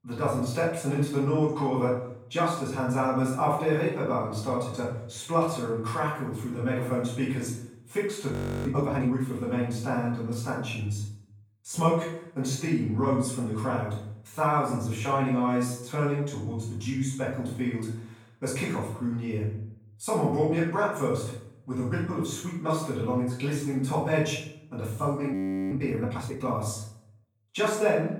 the dozen steps and into the Nordkurve, just as Hans Albers' Auf der Reeperbahn started to splutter and crackle through the megaphone speakers fixed to the overhanging roof of the main stand and the stanchions. Smoke and steam rose from the crowd, thousands of shining eyes turning towards the dew-speckled field, as kickoff grew near. Someone brought me a bratwurst with a ripple of sweet mustard along its glistening top edge and a foaming beer in a plastic glass. Just then,